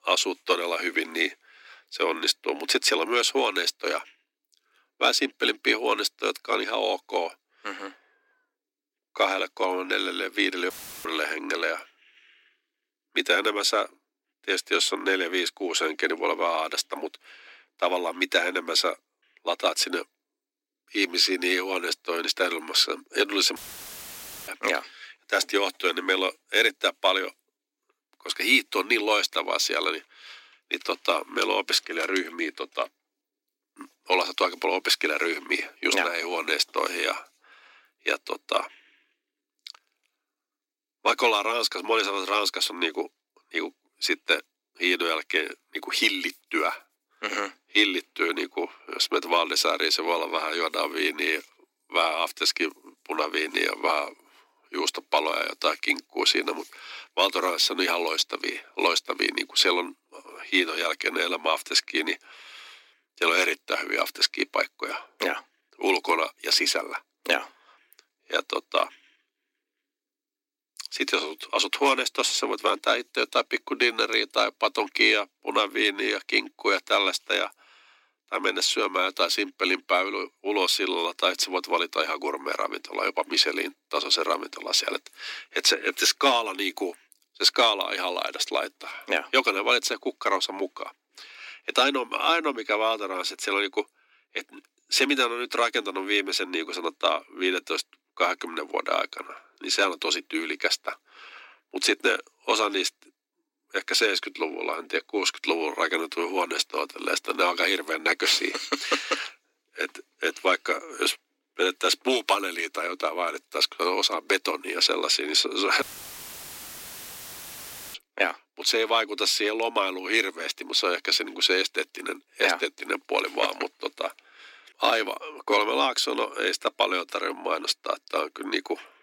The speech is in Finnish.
asut todella hyvin, niin se onnistuu. Mutta sitten siellä on myös huoneistoja, vähän simppelimpiä huoneistoja, jotka on ihan ok. Mm-hmm. Kahdelle, kolmelle, neljälle, viidelle, jopa kuudelle hengelle. Ja mitä enemmän sä tietysti jos on 4, 5, 6 henkeä, niin voi olla vähän aadasta, mutta tavallaan mitä enemmän sä lataat sinne ihmisiin niin huoneistoihin, niin sitä edullisemmaksi tulee. Ja. Ja tästä johtuen, niin meillä on erittäin paljon, koska hiitto on niin loistavaa siellä, niin, niin tota, meillä on opiskelijaryhmiä, tota, ollaan saatu aika paljon opiskelijaryhmiä just ja. näihin huoneistoihin ja, ja tota, vaikka ollaan Ranskassa, moni sanoo, Ranskassa on niinku, niinku sitten hiinon jälkeen niinku hillittyä, mm-hmm. hillittyä niinku, jos menet se se voi olla vähän juodaan viiniä, vähän afteskiin punaviiniä, vähän juustopaloja ja jotain kinkkua siinä, mutta on ihan loistavia, loistavia, niinku siellä on hiinon jälkeen elämä afteskiin, siellä on erittäin hyviä afteskiin paikkoja ulkona ja sisällä. Ja. Ja, tota, sitten jos asut huoneistossa, sä voit vähän itse jotain pikku dinneria, tai patonkia, punaviiniä ja kinkkuja ja tällaista. Ja, tai mennä syömään jotain simppelimpää ulos illalla, Tai voit valita ihan gourmet jopa miselin tasoisen ravintola siellä. Että, että se, että se, skaala niin kuin, se skaala on ihan laidasta laittaa. Ja. Jokainen valitsee kukkaronsa mukaan. Että ainoa, ainoa, mikä valtana se, on, että on joku, että se mitä on nyt rakentanut viimeisen niin 15-20 vuoden aikana, niin sehän on tosi tyylikästä. Mutta sitten osa niistä ehkä 70-luvulla, en tiedä, 60-luvulla rakennetuja huoneistoa, ne on aika hirveän näköisiä. Että et vaikka jos menettäisiin puupaneliä tai jotain vaihdettaisiin, kun se on osa betonia sellaisia, niin se, Mutta se ei vaikuta siihen lomailuun hirveästi, mutta se on ehkä se, niinku se esteettinen, esteettinen puoli vaan. Mut tota, aivan. Kolme laaksona, ei sitä paljon tarvitse mainostaa. Tämä on kyllä niin